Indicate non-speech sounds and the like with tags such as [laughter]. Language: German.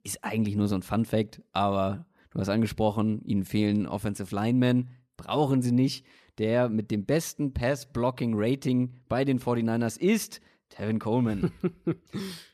ist eigentlich nur so ein Fun-Fact, aber du hast angesprochen, ihnen fehlen Offensive-Linemen, brauchen sie nicht. Der mit dem besten Pass-Blocking-Rating bei den 49ers ist Tevin Coleman. [laughs]